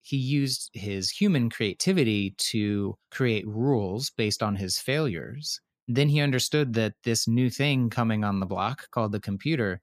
he used his human creativity to create rules based on his failures then he understood that this new thing coming on the block called the computer